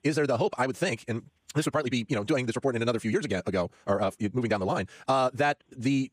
is there the hope? I would think, and this would partly be, you know, doing this report in another few years ago or uh, moving down the line, uh, that the